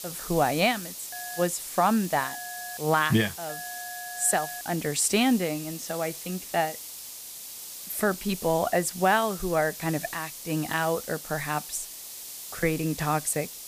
of who I am. It was from that lack yeah. of self understanding, and so I think that. For people as well who are kind of acting out or perhaps creating toxic